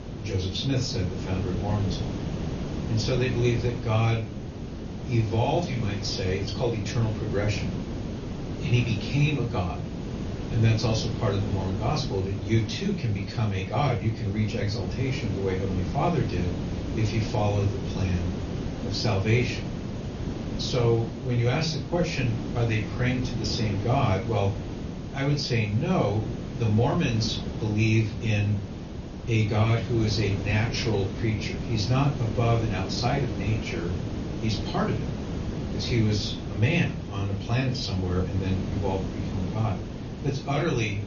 Joseph Smith said, the founder of Mormonism. And so they believe that God evolved, you might say, it's called eternal progression, and he became a God. And that's also part of the Mormon gospel that you too can become a God. You can reach exaltation the way Heavenly Father did if you follow the plan of salvation. So, when you ask the question, are they praying to the same God? Well, I would say no. The Mormons believe in a God who is a natural creature. He's not above and outside of nature, he's part of it because he was a man on a planet somewhere and then evolved to become a God. That's utterly